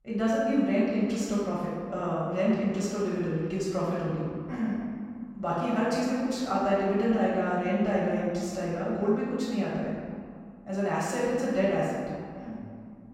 नहीं मिलता है बाकी हर चीज में कुछ आता है डिविडेंड आएगा रेंट आएगा इंटरेस्ट आएगा गोल्ड में कुछ नहीं आता है As an asset, it's a dead asset. Hmm.